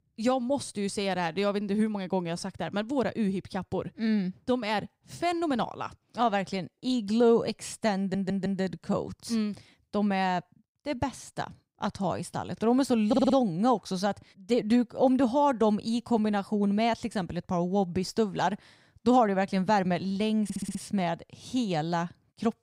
Jag måste ju säga det här, jag vet inte hur många gånger jag har sagt det här, men våra uhip kappor mm. de är fenomenala. Ja, verkligen. Igloo extended coat. Mm. De är det bästa att ha i stallet. Och de är så långa också så att det, du, om du har dem i kombination med till exempel ett par wobby-stövlar, då har du verkligen värme längs med hela